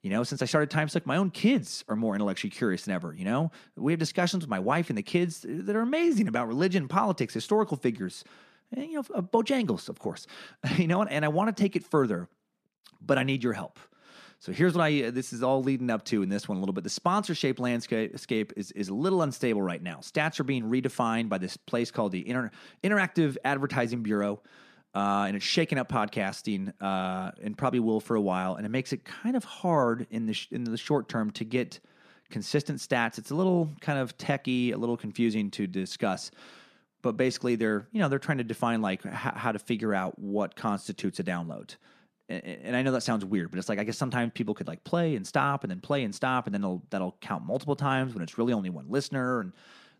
You know, since I started TimeSuck, my own kids are more intellectually curious than ever, you know. We have discussions with my wife and the kids that are amazing about religion, politics, historical figures, and, you know, Bojangles, of course. you know, and I want to take it further, but I need your help. So here's what I. This is all leading up to in this one a little bit. The sponsor shaped landscape is, is a little unstable right now. Stats are being redefined by this place called the Inter- Interactive Advertising Bureau, uh, and it's shaking up podcasting uh, and probably will for a while. And it makes it kind of hard in the sh- in the short term to get consistent stats. It's a little kind of techy, a little confusing to discuss. But basically, they're you know they're trying to define like h- how to figure out what constitutes a download and i know that sounds weird but it's like i guess sometimes people could like play and stop and then play and stop and then they'll that'll count multiple times when it's really only one listener and